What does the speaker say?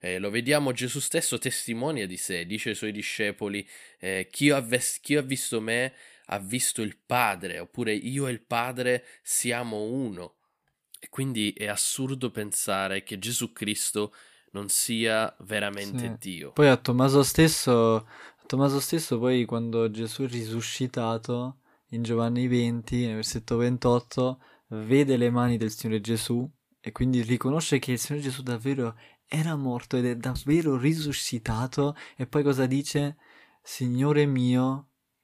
eh, Lo vediamo Gesù stesso testimonia di sé Dice ai suoi discepoli eh, Chi ha avves- visto me ha visto il Padre Oppure io e il Padre siamo uno E Quindi è assurdo pensare che Gesù Cristo non sia veramente sì. Dio Poi a Tommaso stesso a Tommaso stesso, Poi quando Gesù è risuscitato In Giovanni 20, nel versetto 28 Vede le mani del Signore Gesù e quindi riconosce che il Signore Gesù davvero era morto ed è davvero risuscitato, e poi cosa dice? Signore mio